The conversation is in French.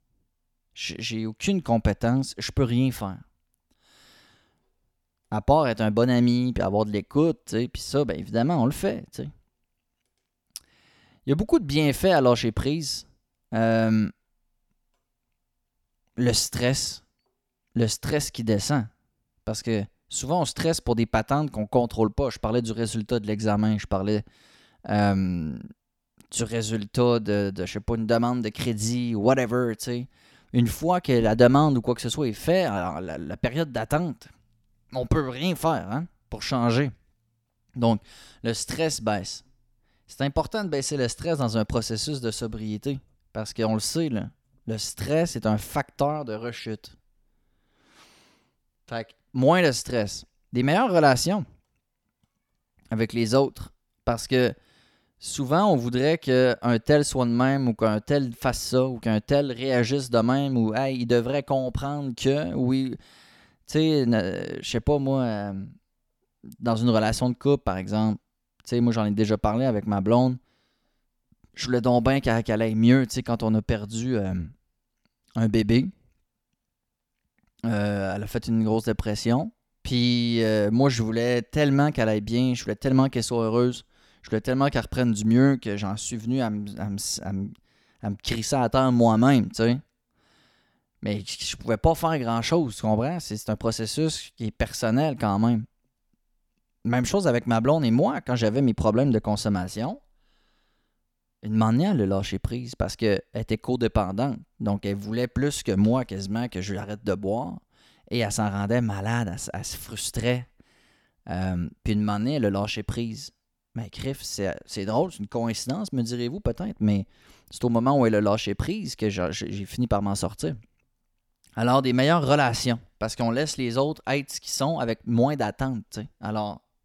J'ai aucune compétence, je peux rien faire. À part être un bon ami puis avoir de l'écoute, tu sais, puis ça, bien évidemment, on le fait. Tu sais. Il y a beaucoup de bienfaits à lâcher prise. Euh, le stress, le stress qui descend. Parce que souvent, on stresse pour des patentes qu'on contrôle pas. Je parlais du résultat de l'examen, je parlais euh, du résultat de, de, je sais pas, une demande de crédit, whatever, tu sais. Une fois que la demande ou quoi que ce soit est fait, alors la, la période d'attente, on peut rien faire hein, pour changer. Donc, le stress baisse. C'est important de baisser le stress dans un processus de sobriété parce qu'on le sait, là, le stress est un facteur de rechute. Fait que moins le stress, des meilleures relations avec les autres parce que... Souvent, on voudrait qu'un tel soit de même, ou qu'un tel fasse ça, ou qu'un tel réagisse de même, ou hey, il devrait comprendre que. Tu sais, je sais pas, moi, dans une relation de couple, par exemple, tu sais, moi, j'en ai déjà parlé avec ma blonde. Je voulais donc bien qu'elle aille mieux, tu sais, quand on a perdu euh, un bébé. Euh, elle a fait une grosse dépression. Puis, euh, moi, je voulais tellement qu'elle aille bien, je voulais tellement qu'elle soit heureuse. Je voulais tellement qu'elle reprenne du mieux que j'en suis venu à me, à me, à me, à me crisser à terre moi-même. tu sais. Mais je ne pouvais pas faire grand-chose, tu comprends? C'est, c'est un processus qui est personnel quand même. Même chose avec ma blonde et moi. Quand j'avais mes problèmes de consommation, une manière à le lâcher prise parce qu'elle était codépendante. Donc, elle voulait plus que moi quasiment que je l'arrête de boire. Et elle s'en rendait malade, elle se frustrait. Euh, puis une à le lâcher prise. Mais ben, Kriff, c'est, c'est drôle, c'est une coïncidence, me direz-vous peut-être, mais c'est au moment où elle a lâché prise que j'ai, j'ai fini par m'en sortir. Alors, des meilleures relations, parce qu'on laisse les autres être ce qu'ils sont avec moins d'attente. T'sais. Alors,